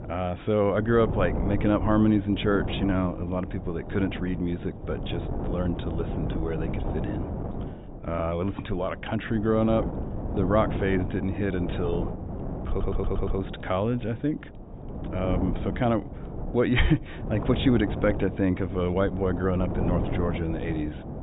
so I grew up like making up harmonies in church, you know a lot of people that couldn't read music but just learned to listen to where they could fit in. Uh, I listened to a lot of country growing up. the rock phase didn't hit until post college I think um, so kind of. What you like? What you would expect, I think, of a white boy growing up in North Georgia in the '80s—that